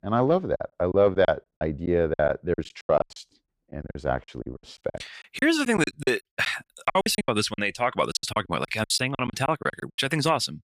and i love that i love that idea that there's trust and there's actually respect here's the thing that, that i always think about this when they talk about this is talking about like i'm saying on a metallic record which i think is awesome